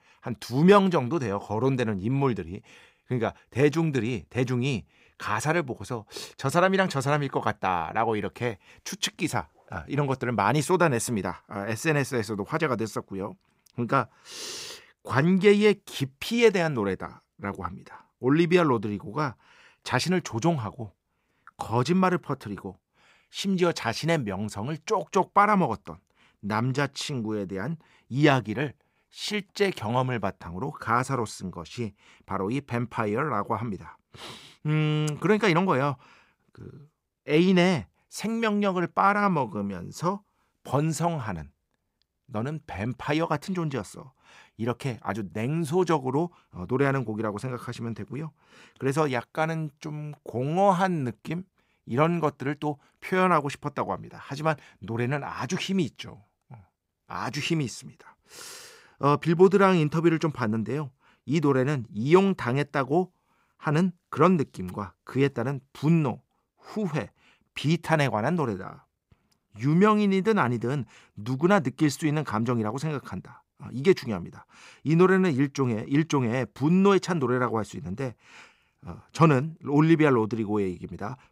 한두명 정도 되어 거론되는 인물들이 그러니까 대중들이 대중이 가사를 보고서 저 사람이랑 저 사람일 것 같다라고 이렇게 추측기사 이런 것들을 많이 쏟아냈습니다. SNS에서도 화제가 됐었고요. 그러니까 관계의 깊이에 대한 노래다라고 합니다. 올리비아 로드리고가 자신을 조종하고 거짓말을 퍼뜨리고 심지어 자신의 명성을 쪽쪽 빨아먹었던 남자 친구에 대한 이야기를 실제 경험을 바탕으로 가사로 쓴 것이 바로 이 뱀파이어라고 합니다. 음, 그러니까 이런 거예요. 그 애인의 생명력을 빨아먹으면서 번성하는 너는 뱀파이어 같은 존재였어. 이렇게 아주 냉소적으로 노래하는 곡이라고 생각하시면 되고요. 그래서 약간은 좀 공허한 느낌 이런 것들을 또 표현하고 싶었다고 합니다. 하지만 노래는 아주 힘이 있죠. 아주 힘이 있습니다. 어, 빌보드랑 인터뷰를 좀 봤는데요. 이 노래는 이용당했다고 하는 그런 느낌과 그에 따른 분노, 후회, 비탄에 관한 노래다. 유명인이든 아니든 누구나 느낄 수 있는 감정이라고 생각한다. 어, 이게 중요합니다. 이 노래는 일종의, 일종의 분노에 찬 노래라고 할수 있는데, 저는 올리비아 로드리고의 얘기입니다.